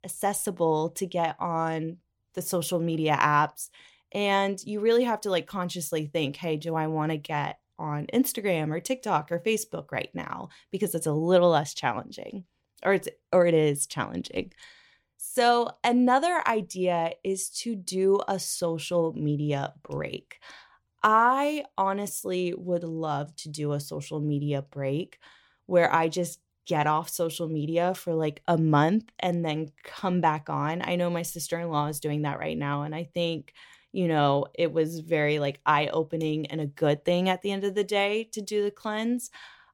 accessible to get on the social media apps and you really have to like consciously think, hey, do I want to get on Instagram or TikTok or Facebook right now? Because it's a little less challenging, or it's, or it is challenging. So, another idea is to do a social media break. I honestly would love to do a social media break where I just get off social media for like a month and then come back on. I know my sister in law is doing that right now. And I think, you know it was very like eye opening and a good thing at the end of the day to do the cleanse